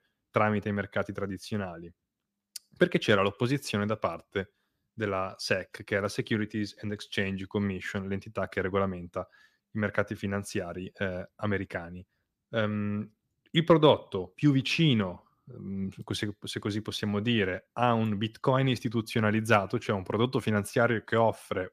tramite i mercati tradizionali perché c'era l'opposizione da parte della SEC che è la Securities and Exchange Commission l'entità che regolamenta i mercati finanziari eh, americani um, il prodotto più vicino um, se, se così possiamo dire a un bitcoin istituzionalizzato cioè un prodotto finanziario che offre